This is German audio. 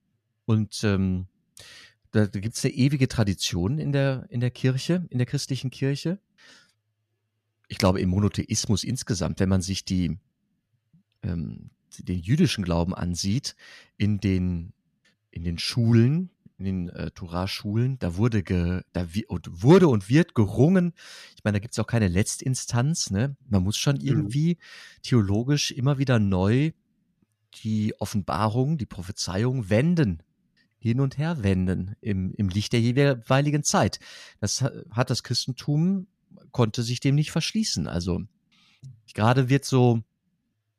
und ähm, da es eine ewige Tradition in der in der Kirche, in der christlichen Kirche. Ich glaube im Monotheismus insgesamt, wenn man sich die den jüdischen Glauben ansieht in den in den Schulen in den äh, Torahschulen da wurde ge, da w- und wurde und wird gerungen ich meine da gibt's auch keine letztinstanz ne man muss schon irgendwie mhm. theologisch immer wieder neu die offenbarung die prophezeiung wenden hin und her wenden im im licht der jeweiligen zeit das hat das christentum konnte sich dem nicht verschließen also gerade wird so